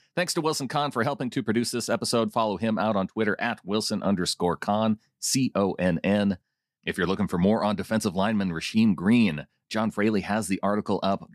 thanks to wilson con for helping to produce this episode follow him out on twitter at wilson underscore con c-o-n-n if you're looking for more on Defensive Lineman Rasheem Green, John Fraley has the article up,